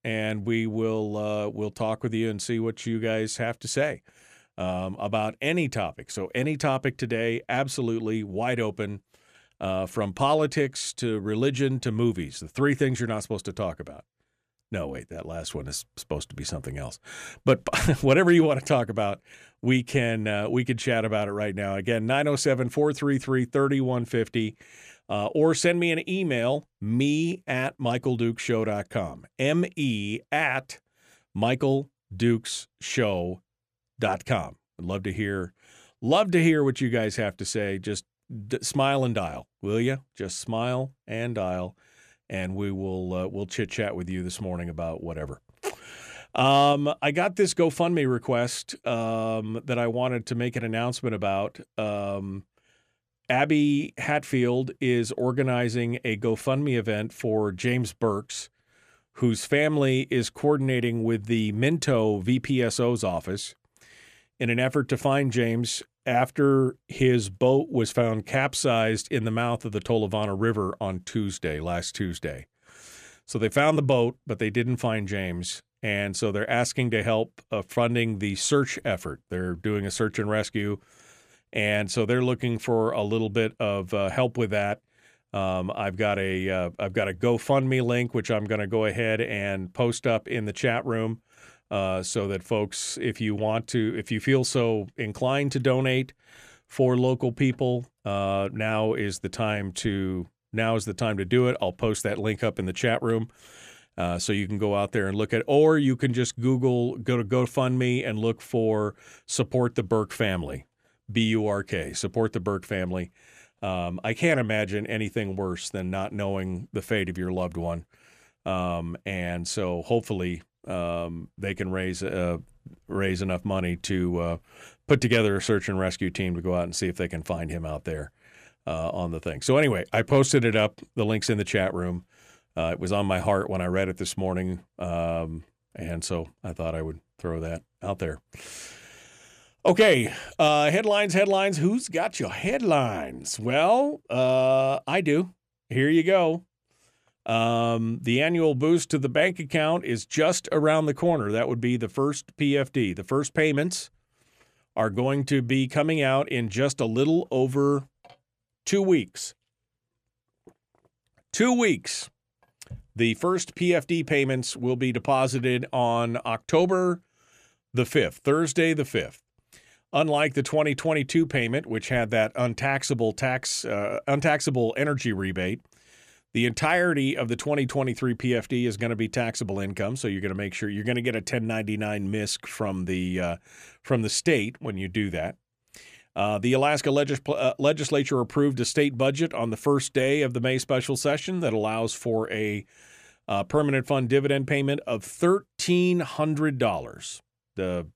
and we will uh, we'll talk with you and see what you guys have to say um, about any topic. So, any topic today, absolutely wide open uh, from politics to religion to movies. The three things you're not supposed to talk about. No, wait, that last one is supposed to be something else. But whatever you want to talk about, we can, uh, we can chat about it right now. Again, 907 433 3150. Uh, or send me an email me at michaeldukeshow.com. m e at michaeldukeshow.com. i would love to hear love to hear what you guys have to say just d- smile and dial will you just smile and dial and we will uh, we'll chit chat with you this morning about whatever um, I got this GoFundMe request um, that I wanted to make an announcement about. Um, Abby Hatfield is organizing a GoFundMe event for James Burks, whose family is coordinating with the Minto VPSO's office in an effort to find James after his boat was found capsized in the mouth of the Tolavana River on Tuesday, last Tuesday. So they found the boat, but they didn't find James. And so they're asking to help uh, funding the search effort. They're doing a search and rescue. And so they're looking for a little bit of uh, help with that. Um, I've have uh, got a GoFundMe link, which I'm going to go ahead and post up in the chat room uh, so that folks if you want to if you feel so inclined to donate for local people, uh, now is the time to now is the time to do it. I'll post that link up in the chat room. Uh, so you can go out there and look at or you can just Google go to GoFundMe and look for support the Burke family. B U R K support the Burke family. Um, I can't imagine anything worse than not knowing the fate of your loved one, um, and so hopefully um, they can raise uh, raise enough money to uh, put together a search and rescue team to go out and see if they can find him out there uh, on the thing. So anyway, I posted it up the links in the chat room. Uh, it was on my heart when I read it this morning, um, and so I thought I would throw that out there. Okay, uh, headlines, headlines. Who's got your headlines? Well, uh, I do. Here you go. Um, the annual boost to the bank account is just around the corner. That would be the first PFD. The first payments are going to be coming out in just a little over two weeks. Two weeks. The first PFD payments will be deposited on October the 5th, Thursday the 5th. Unlike the 2022 payment, which had that untaxable tax uh, untaxable energy rebate, the entirety of the 2023 PFD is going to be taxable income. So you're going to make sure you're going to get a 1099 misc from the uh, from the state when you do that. Uh, the Alaska legisl- uh, legislature approved a state budget on the first day of the May special session that allows for a uh, permanent fund dividend payment of $1,300. The